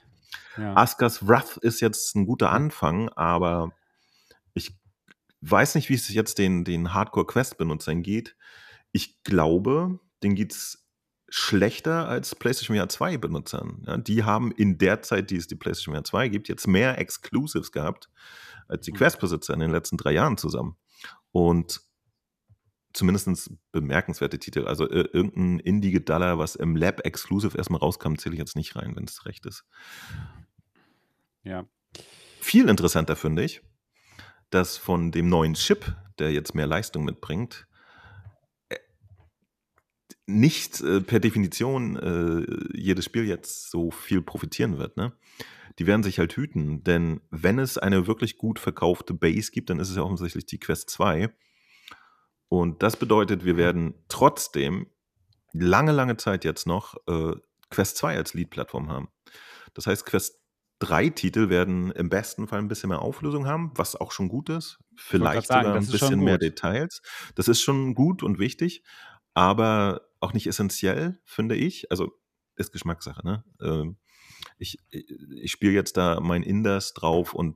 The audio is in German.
Ja. Askas Wrath ist jetzt ein guter ja. Anfang, aber. Weiß nicht, wie es jetzt den, den Hardcore-Quest-Benutzern geht. Ich glaube, denen geht es schlechter als PlayStation VR 2-Benutzern. Ja, die haben in der Zeit, die es die PlayStation VR 2 gibt, jetzt mehr Exclusives gehabt, als die mhm. Quest-Besitzer in den letzten drei Jahren zusammen. Und zumindest bemerkenswerte Titel. Also irgendein indie gedaller was im Lab-Exclusive erstmal rauskam, zähle ich jetzt nicht rein, wenn es recht ist. Ja. Viel interessanter finde ich dass von dem neuen Chip, der jetzt mehr Leistung mitbringt, nicht per Definition jedes Spiel jetzt so viel profitieren wird. Ne? Die werden sich halt hüten, denn wenn es eine wirklich gut verkaufte Base gibt, dann ist es ja offensichtlich die Quest 2. Und das bedeutet, wir werden trotzdem lange, lange Zeit jetzt noch Quest 2 als Lead-Plattform haben. Das heißt, Quest... Drei Titel werden im besten Fall ein bisschen mehr Auflösung haben, was auch schon gut ist. Vielleicht sogar ein bisschen mehr Details. Das ist schon gut und wichtig, aber auch nicht essentiell, finde ich. Also ist Geschmackssache, ne? Ich, ich, ich spiele jetzt da mein Inders drauf, und